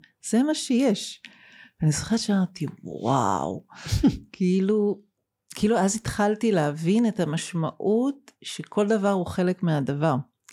זה מה שיש. אני זוכרת ששמעתי וואו כאילו כאילו אז התחלתי להבין את המשמעות שכל דבר הוא חלק מהדבר